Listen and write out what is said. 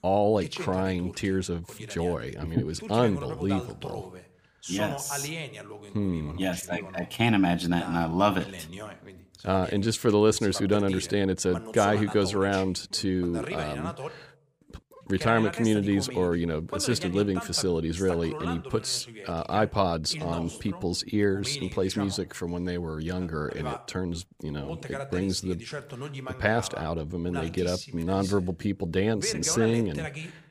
all like crying tears of joy I mean it was unbelievable yes hmm yes i i can't imagine that, and I love it uh and just for the listeners who don 't understand it's a guy who goes around to um retirement communities or you know assisted living facilities really and he puts uh, ipods on people's ears and plays music from when they were younger and it turns you know it brings the the past out of them and they get up and nonverbal people dance and sing and